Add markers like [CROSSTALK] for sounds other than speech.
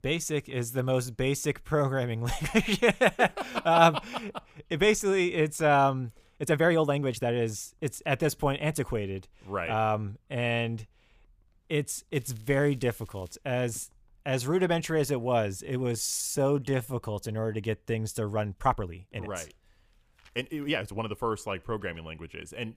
BASIC is the most basic programming language. [LAUGHS] um, it basically, it's. Um, it's a very old language that is it's at this point antiquated right. Um, and it's it's very difficult as as rudimentary as it was it was so difficult in order to get things to run properly in right. It. and right and yeah it's one of the first like programming languages and